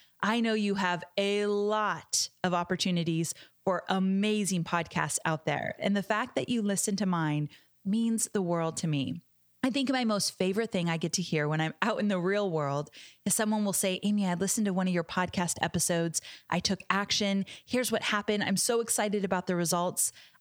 I know you have a lot of opportunities for amazing podcasts out there. And the fact that you listen to mine means the world to me. I think my most favorite thing I get to hear when I'm out in the real world is someone will say, Amy, I listened to one of your podcast episodes. I took action. Here's what happened. I'm so excited about the results.